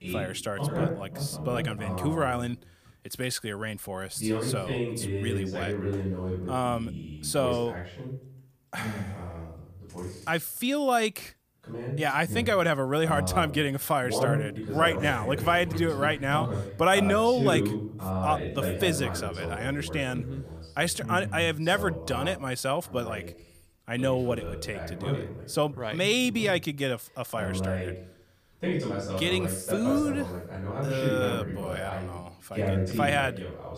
fire starts but like but like on Vancouver Island it's basically a rainforest so it's really wet um so i feel like yeah i think i would have a really hard time getting a fire started right now like if i had to do it right now but i know like uh, the physics of it i understand i've mm-hmm. i, st- I, I have never done it myself but like i know what it would take to do it so right. maybe i could get a, a fire started Getting food, uh, boy, I don't know if I could. If I had,